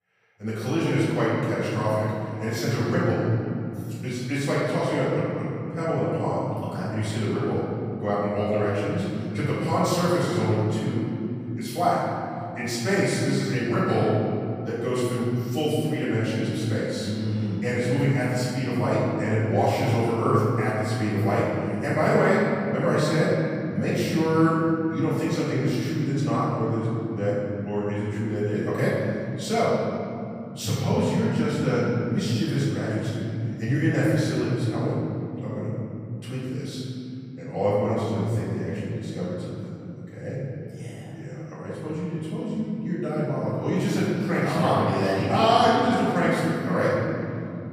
and the collision is quite catastrophic, and it sends a ripple. It's, it's like tossing a, a, a pebble in a pond. Okay, and you see the ripple go out in all directions. Mm-hmm. Except the pond surface is only two. It's flat. In space, this is a ripple. That goes through full three dimensions of space, mm. and it's moving at the speed of light, and it washes over Earth at the speed of light. And by the way, remember I said make sure you don't think something that's true that's not, or there's that or isn't true that it. Okay, so suppose you're just a mischievous graduate student, and you're in that facility. Say, I want I'm going to tweak this, and all everyone else is going to think they actually discovered something. Okay. Yeah. Yeah. All right. Suppose you do. Suppose you you're diabolical, or you're just a prankster. Oh, I would do that easy. Oh, uh, you're just a prankster. All right.